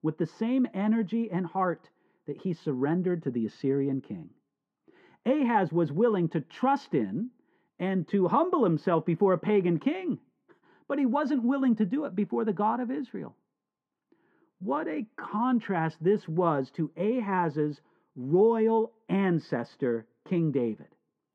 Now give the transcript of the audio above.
with the same energy and heart that he surrendered to the Assyrian king. Ahaz was willing to trust in and to humble himself before a pagan king, but he wasn't willing to do it before the God of Israel. What a contrast this was to Ahaz's royal ancestor, King David.